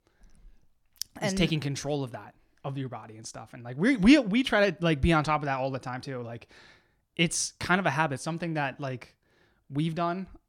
And is taking control of that of your body and stuff, and like we we we try to like be on top of that all the time too. Like, it's kind of a habit, something that like we've done